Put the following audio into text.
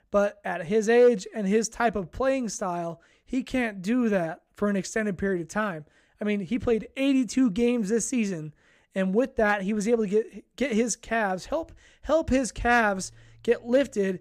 But at his age and his type of playing style, he can't do that for an extended period of time. I mean, he played 82 games this season, and with that he was able to get get his calves help help his calves get lifted